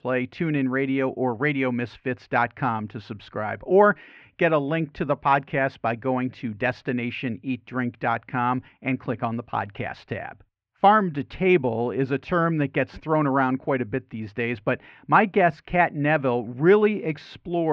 TuneIn Radio, or RadioMisfits.com to subscribe. Or get a link to the podcast by going to DestinationEatDrink.com and click on the podcast tab. Farm to table is a term that gets thrown around quite a bit these days, but my guest, Kat Neville, really